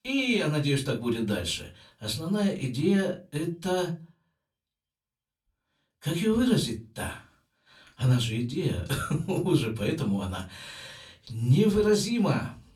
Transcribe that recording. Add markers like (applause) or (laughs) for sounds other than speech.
и я надеюсь, так будет дальше, основная идея это как ее выразить-то? Она же идея (laughs) уже, поэтому она невыразима.